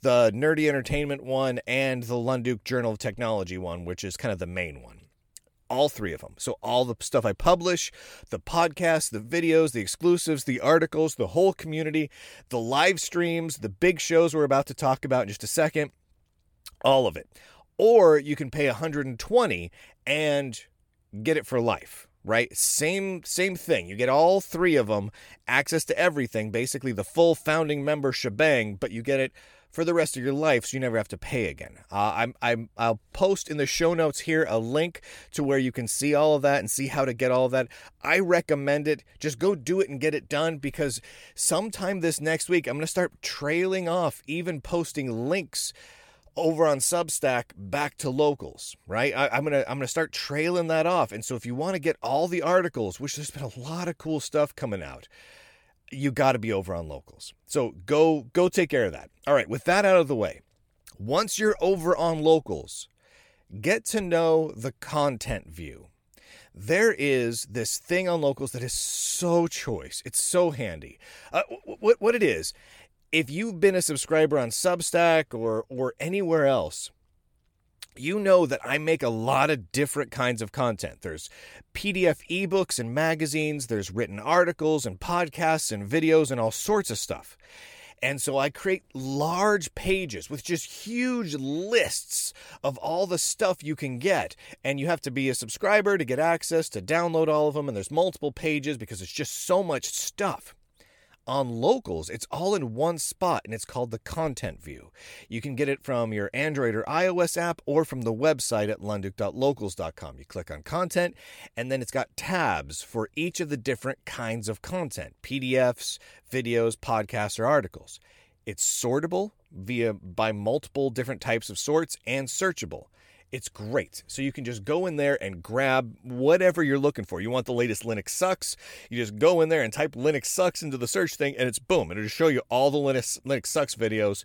the nerdy entertainment one and the lunduke journal of technology one which is kind of the main one all three of them. So all the stuff I publish, the podcasts, the videos, the exclusives, the articles, the whole community, the live streams, the big shows we're about to talk about in just a second, all of it. Or you can pay 120 and get it for life. Right? Same same thing. You get all three of them, access to everything, basically the full founding member shebang, but you get it for the rest of your life so you never have to pay again. Uh, I'm i I'll post in the show notes here a link to where you can see all of that and see how to get all of that. I recommend it. Just go do it and get it done because sometime this next week I'm gonna start trailing off, even posting links over on substack back to locals right I, i'm gonna i'm gonna start trailing that off and so if you want to get all the articles which there's been a lot of cool stuff coming out you got to be over on locals so go go take care of that all right with that out of the way once you're over on locals get to know the content view there is this thing on locals that is so choice it's so handy uh, w- w- what it is if you've been a subscriber on Substack or, or anywhere else, you know that I make a lot of different kinds of content. There's PDF ebooks and magazines, there's written articles and podcasts and videos and all sorts of stuff. And so I create large pages with just huge lists of all the stuff you can get. And you have to be a subscriber to get access to download all of them. And there's multiple pages because it's just so much stuff on Locals, it's all in one spot and it's called the content view. You can get it from your Android or iOS app or from the website at lunduk.locals.com. You click on content and then it's got tabs for each of the different kinds of content, PDFs, videos, podcasts, or articles. It's sortable via by multiple different types of sorts and searchable. It's great, so you can just go in there and grab whatever you're looking for. You want the latest Linux sucks? You just go in there and type "Linux sucks" into the search thing, and it's boom! It'll just show you all the Linux Linux sucks videos,